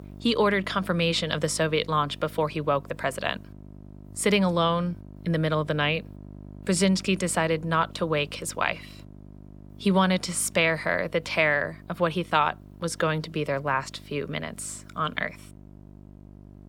he ordered confirmation of the Soviet launch before he woke the president. Sitting alone in the middle of the night, Brzezinski decided not to wake his wife. He wanted to spare her the terror of what he thought was going to be their last few minutes on Earth.